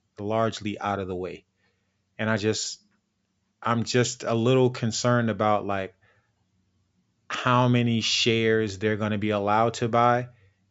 largely out of the way. And I just, I'm just a little concerned about like how many shares they're going to be allowed to buy